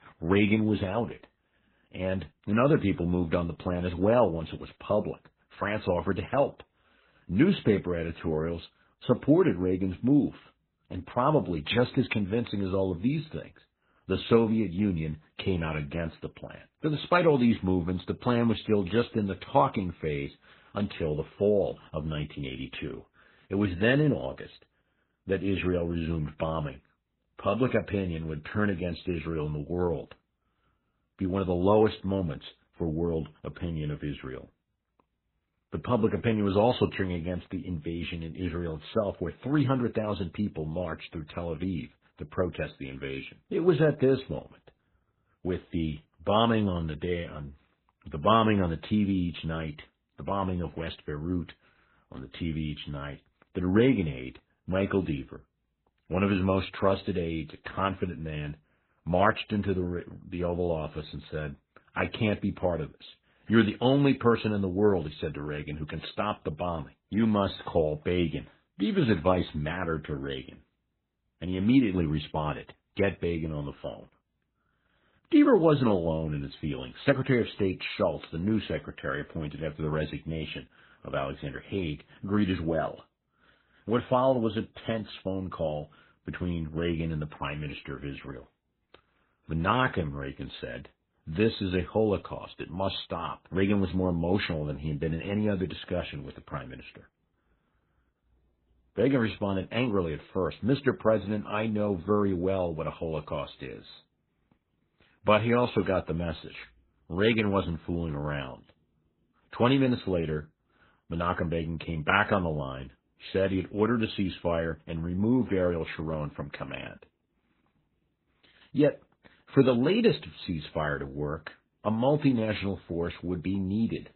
Reagan was outed. And, and other people moved on the plan as well once it was public. France offered to help. Newspaper editorials supported Reagan's move. And probably just as convincing as all of these things, the Soviet Union came out against the plan. But despite all these movements, the plan was still just in the talking phase until the fall of 1982. It was then in August. That Israel resumed bombing. Public opinion would turn against Israel in the world, be one of the lowest moments for world opinion of Israel. But public opinion was also turning against the invasion in Israel itself, where three hundred thousand people marched through Tel Aviv to protest the invasion. It was at this moment, with the bombing on the day on the bombing on the TV each night, the bombing of West Beirut on the TV each night, that Reagan aid. Michael Deaver, one of his most trusted aides, a confident man, marched into the, the Oval Office and said, I can't be part of this. You're the only person in the world, he said to Reagan, who can stop the bombing. You must call Begin. Deaver's advice mattered to Reagan, and he immediately responded get Begin on the phone. Deaver wasn't alone in his feelings. Secretary of State Schultz, the new secretary appointed after the resignation of Alexander Haig, agreed as well. What followed was a tense phone call between Reagan and the Prime Minister of Israel. Menachem Reagan said, "This is a holocaust. It must stop." Reagan was more emotional than he had been in any other discussion with the Prime Minister. Reagan responded angrily at first, "Mr. President, I know very well what a holocaust is." But he also got the message. Reagan wasn't fooling around. 20 minutes later, Menachem Reagan came back on the line. He said he had ordered a ceasefire and removed Ariel Sharon from command. Yet, for the latest ceasefire to work, a multinational force would be needed.